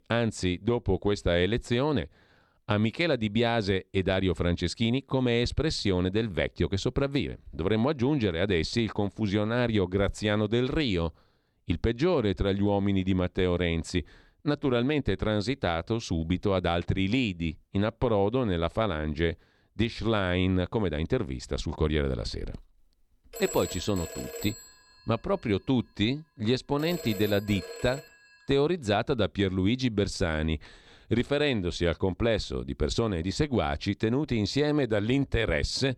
anzi, dopo questa elezione, a Michela Di Biase e Dario Franceschini come espressione del vecchio che sopravvive. Dovremmo aggiungere ad essi il confusionario Graziano del Rio, il peggiore tra gli uomini di Matteo Renzi, naturalmente transitato subito ad altri lidi, in approdo nella falange di Schlein, come da intervista sul Corriere della Sera. E poi ci sono tutti, ma proprio tutti, gli esponenti della ditta teorizzata da Pierluigi Bersani, riferendosi al complesso di persone e di seguaci tenuti insieme dall'interesse